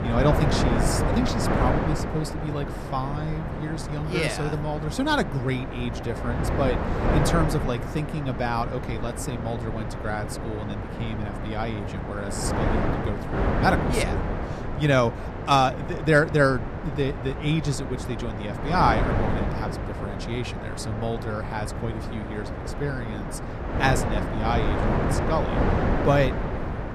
you know, i don't think she's, i think she's probably supposed to be like five years younger yeah. or so than mulder, so not a great age difference. but in terms of like thinking about, okay, let's say mulder went to grad school and then became an fbi agent, whereas scully had to go through medical yeah. school. you know, uh, th- they're, they're, the, the ages at which they joined the fbi are going to have some differentiation there. so mulder has quite a few years of experience as an FBI agent on Scully, but